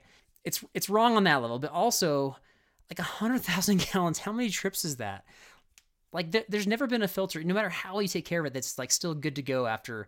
It's it's wrong on that level, but also like 100,000 gallons, how many trips is that? like there's never been a filter no matter how you take care of it that's like still good to go after